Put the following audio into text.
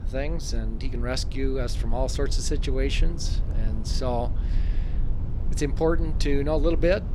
things, and He can rescue us from all sorts of situations, and so. It's important to know a little bit